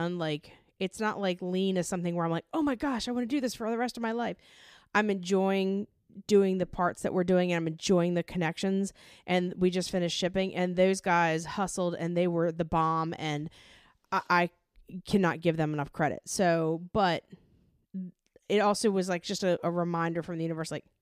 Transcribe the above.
like. It's not like lean is something where I'm like, oh my gosh, I want to do this for the rest of my life. I'm enjoying doing the parts that we're doing and I'm enjoying the connections. And we just finished shipping, and those guys hustled and they were the bomb. And I, I cannot give them enough credit. So, but it also was like just a, a reminder from the universe, like,